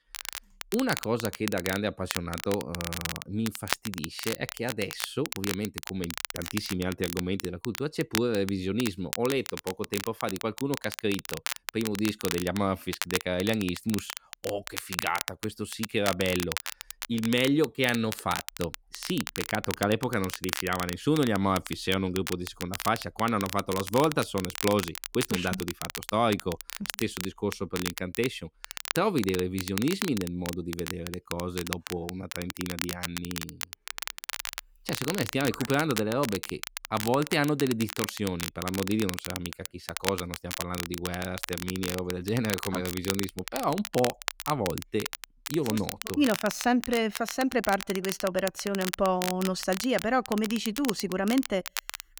Una cosa che da grande appassionato uh, mi infastidisce è che adesso, ovviamente, come in tantissimi altri argomenti della cultura, c'è pure il revisionismo. Ho letto poco tempo fa di qualcuno che ha scritto il primo disco degli Amorphis De Carelian Isthmus, Oh, che figata! Questo sì che era bello! Il meglio che hanno fatto! Sì, peccato che all'epoca non si difilava nessuno gli amorphis, erano un gruppo di seconda fascia, quando hanno fatto la svolta sono esplosi. Questo è un dato di fatto storico. Stesso discorso per l'incantation. Trovi dei revisionismi nel modo di vedere le cose dopo una trentina di anni? Cioè, secondo me stiamo recuperando delle robe che a volte hanno delle distorsioni, per la modifica non sarà mica chissà cosa, non stiamo parlando di guerra, stermini e robe del genere come revisionismo, però un po' a volte io sì, lo noto. Sì, sì. Fa, sempre, fa sempre parte di questa operazione un po' nostalgia, però come dici tu, sicuramente